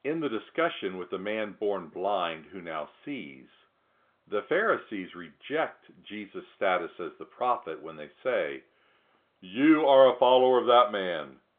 In the discussion with the man born blind who now sees, the Pharisees reject Jesus' status as the prophet when they say, You are a follower of that man.